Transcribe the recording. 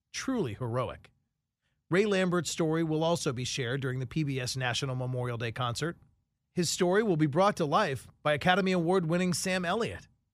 truly heroic. Ray Lambert's story will also be shared during the PBS National Memorial Day concert. His story will be brought to life by Academy Award winning Sam Elliott.